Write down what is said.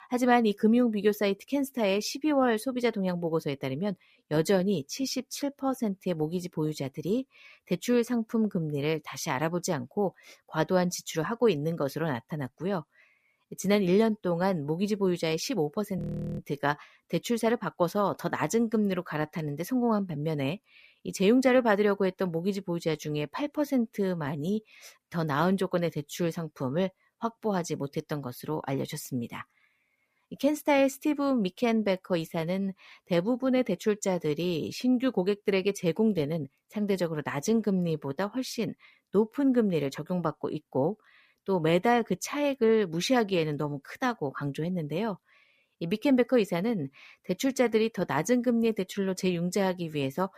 하지만 이 금융 비교 사이트 캔스타의 12월 소비자 동향 보고서에 따르면 여전히 77%의 모기지 보유자들이 대출 상품 금리를 다시 알아보지 않고 과도한 지출을 하고 있는 것으로 나타났고요. 지난 1년 동안 모기지 보유자의 15%가 대출사를 바꿔서 더 낮은 금리로 갈아타는 데 성공한 반면에 이 재융자를 받으려고 했던 모기지 보유자 중에 8%만이 더 나은 조건의 대출 상품을 확보하지 못했던 것으로 알려졌습니다. 이 켄스타의 스티브 미켄베커 이사는 대부분의 대출자들이 신규 고객들에게 제공되는 상대적으로 낮은 금리보다 훨씬 높은 금리를 적용받고 있고 또 매달 그 차액을 무시하기에는 너무 크다고 강조했는데요. 이 미켄베커 이사는 대출자들이 더 낮은 금리의 대출로 재융자하기 위해서